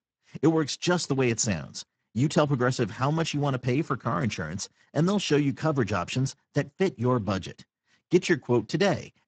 It works just the way it sounds. You tell Progressive how much you want to pay for car insurance, and they'll show you coverage options that fit your budget. Get your quote today